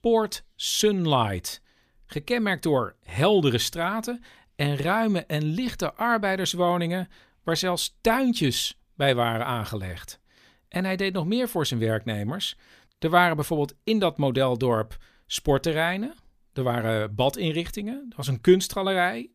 Port Sunlight. Gekenmerkt door heldere straten en ruime en lichte arbeiderswoningen... waar zelfs tuintjes bij waren aangelegd. En hij deed nog meer voor zijn werknemers. Er waren bijvoorbeeld in dat modeldorp sportterreinen... Er waren badinrichtingen, er was een kunstgalerij,